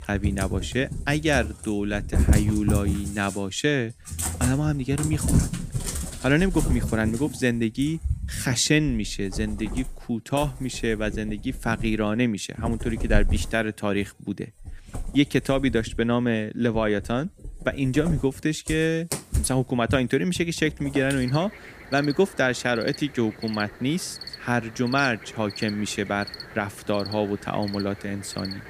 قوی نباشه اگر دولت حیولایی نباشه آدم ها هم دیگه رو میخورن حالا نمیگفت میخورن میگفت زندگی خشن میشه زندگی کوتاه میشه و زندگی فقیرانه میشه همونطوری که در بیشتر تاریخ بوده یه کتابی داشت به نام لوایتان و اینجا میگفتش که مثلا حکومت ها اینطوری میشه که شکل میگیرن و اینها و میگفت در شرایطی که حکومت نیست هر و مرج حاکم میشه بر رفتارها و تعاملات انسانی